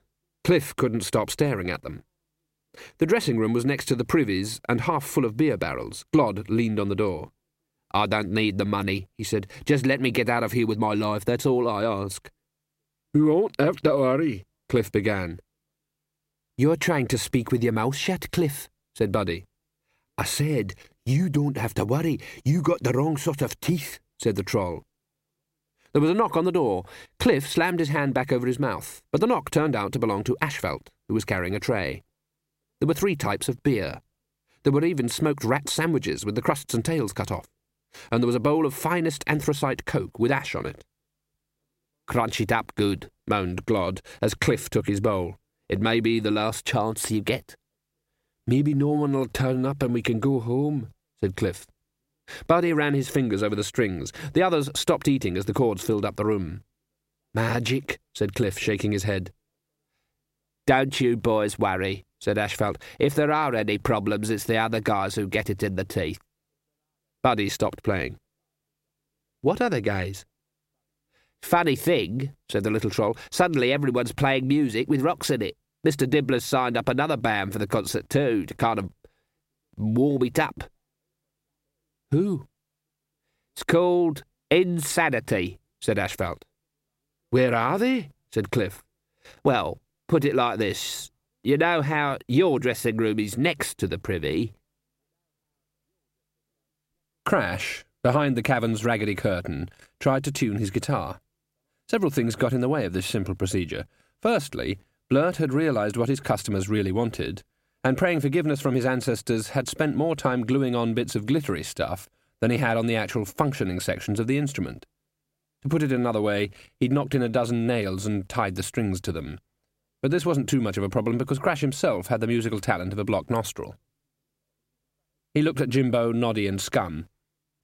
Cliff couldn't stop staring at them. The dressing room was next to the privies and half full of beer barrels. Glod leaned on the door. I don't need the money, he said. Just let me get out of here with my life, that's all I ask. You won't have to worry, Cliff began. You're trying to speak with your mouth shut, Cliff. Said Buddy. I said, You don't have to worry. You got the wrong sort of teeth, said the troll. There was a knock on the door. Cliff slammed his hand back over his mouth, but the knock turned out to belong to Asphalt, who was carrying a tray. There were three types of beer. There were even smoked rat sandwiches with the crusts and tails cut off. And there was a bowl of finest anthracite coke with ash on it. Crunch it up good, moaned Glod as Cliff took his bowl. It may be the last chance you get. Maybe no one'll turn up and we can go home, said Cliff. Buddy ran his fingers over the strings. The others stopped eating as the chords filled up the room. Magic, said Cliff, shaking his head. Don't you boys worry, said Ashfeld. If there are any problems, it's the other guys who get it in the teeth. Buddy stopped playing. What other guys? Funny thing, said the little troll, suddenly everyone's playing music with rocks in it. Mr. Dibbler's signed up another band for the concert, too, to kind of warm it up. Who? It's called Insanity, said Asphalt. Where are they? said Cliff. Well, put it like this You know how your dressing room is next to the privy. Crash, behind the cavern's raggedy curtain, tried to tune his guitar. Several things got in the way of this simple procedure. Firstly, Blurt had realized what his customers really wanted, and praying forgiveness from his ancestors, had spent more time gluing on bits of glittery stuff than he had on the actual functioning sections of the instrument. To put it another way, he'd knocked in a dozen nails and tied the strings to them. But this wasn't too much of a problem because Crash himself had the musical talent of a block nostril. He looked at Jimbo, Noddy, and Scum.